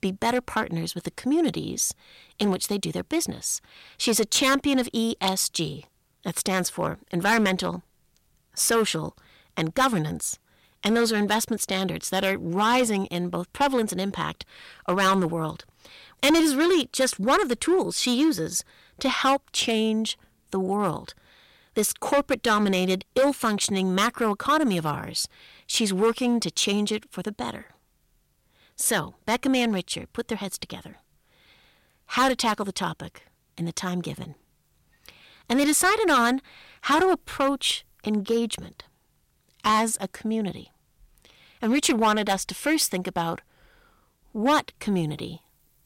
be better partners with the communities in which they do their business she's a champion of esg that stands for environmental social and governance and those are investment standards that are rising in both prevalence and impact around the world and it is really just one of the tools she uses to help change the world. This corporate dominated, ill functioning macroeconomy of ours, she's working to change it for the better. So Beckham and Richard put their heads together, how to tackle the topic in the time given. And they decided on how to approach engagement as a community. And Richard wanted us to first think about what community